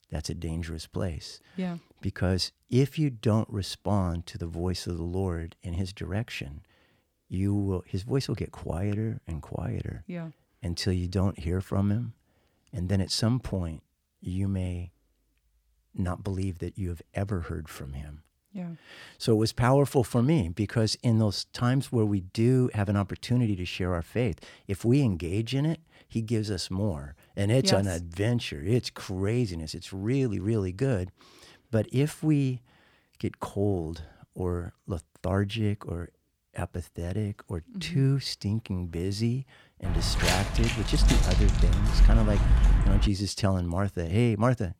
that's a dangerous place. Yeah. Because if you don't respond to the voice of the Lord in his direction, you will, his voice will get quieter and quieter yeah. until you don't hear from him. And then at some point, you may not believe that you have ever heard from him. Yeah. So it was powerful for me because in those times where we do have an opportunity to share our faith, if we engage in it, he gives us more. And it's yes. an adventure. It's craziness. It's really really good. But if we get cold or lethargic or apathetic or mm-hmm. too stinking busy and distracted with just the other things, kind of like, you know, Jesus telling Martha, "Hey Martha,